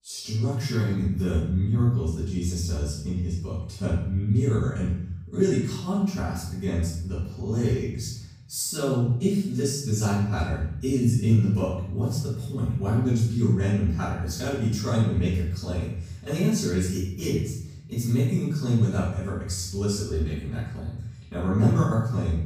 structuring the miracles that jesus does in his book to mirror and really contrast against the plagues so if this design pattern is in the book what's the point why would there just be a random pattern it's got to be trying to make a claim and the answer is it is it's making a claim without ever explicitly making that claim now remember our claim